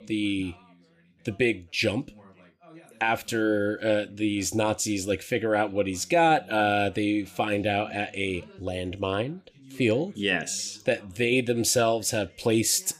the the big jump. After uh, these Nazis like figure out what he's got, uh, they find out at a landmine field. Yes. That they themselves have placed